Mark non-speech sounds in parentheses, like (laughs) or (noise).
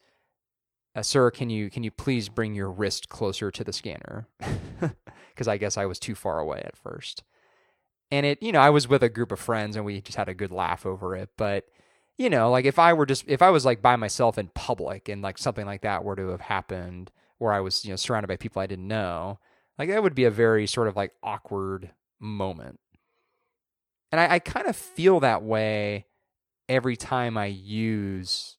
"Sir, can you, can you please bring your wrist closer to the scanner?" Because (laughs) I guess I was too far away at first. And it, you know, I was with a group of friends, and we just had a good laugh over it. But you know, like if I were just if I was like by myself in public, and like something like that were to have happened, where I was you know, surrounded by people I didn't know, like that would be a very sort of like awkward moment. And I, I kind of feel that way every time I